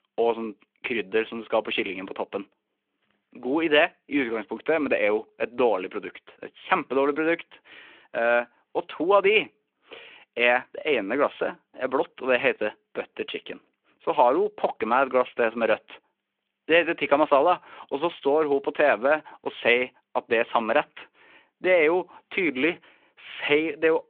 og sånt krydder som du skal ha på kyllingen på toppen. God idé i utgangspunktet, men det er jo et dårlig produkt. Et kjempedårlig produkt. Og to av de er det ene glasset, er blått, og det heter butter chicken. Så har hun, pokker meg, et glass av det som er rødt. Det heter tikka masala, og så står hun på TV og sier at det er samme rett. Det er jo tydelig feil Det er jo